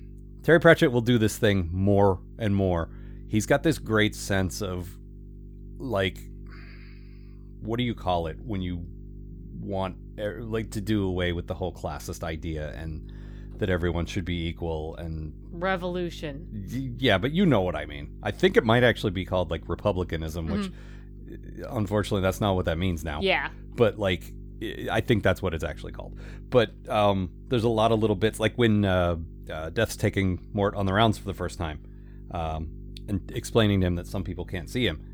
terry pratchett will do this thing more and more he's got this great sense of like what do you call it when you want like to do away with the whole classist idea and that everyone should be equal and revolution. Yeah, but you know what I mean. I think it might actually be called like republicanism, mm-hmm. which unfortunately that's not what that means now. Yeah, but like I think that's what it's actually called. But um, there's a lot of little bits, like when uh, uh, Death's taking Mort on the rounds for the first time um, and explaining to him that some people can't see him,